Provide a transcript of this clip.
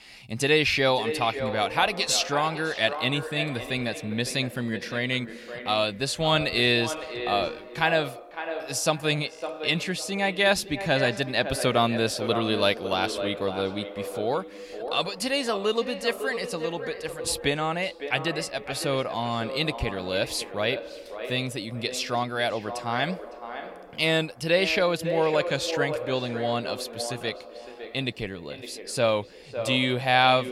In today's show, I'm talking about how to get stronger at anything, the thing that's missing from your training. Uh, this one is uh, kind of something interesting, I guess, because I did an episode on this literally like last week or the week before. Uh, but today's a little bit different. It's a little bit different spin on it. I did this episode on indicator lifts, right? Things that you can get stronger at over time. And today's show is more like a strength building one of specific indicator lifts. So, do you have